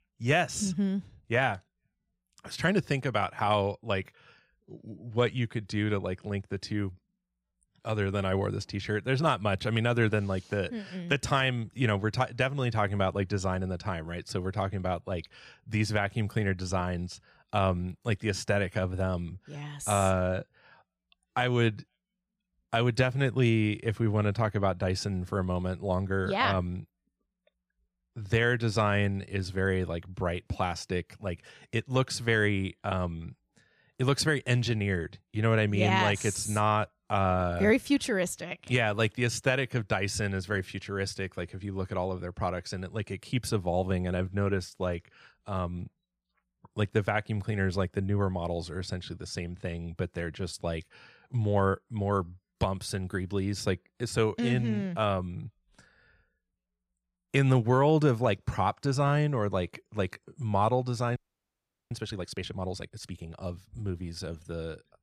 Yes. Mm-hmm. Yeah. I was trying to think about how, like, what you could do to like link the two. Other than I wore this T-shirt, there's not much. I mean, other than like the Mm-mm. the time, you know, we're t- definitely talking about like design and the time, right? So we're talking about like these vacuum cleaner designs um like the aesthetic of them yes uh i would i would definitely if we want to talk about Dyson for a moment longer yeah. um their design is very like bright plastic like it looks very um, it looks very engineered you know what i mean yes. like it's not uh, very futuristic yeah like the aesthetic of Dyson is very futuristic like if you look at all of their products and it like it keeps evolving and i've noticed like um, like the vacuum cleaners, like the newer models are essentially the same thing, but they're just like more more bumps and greeblies like so mm-hmm. in um in the world of like prop design or like like model design, especially like spaceship models like speaking of movies of the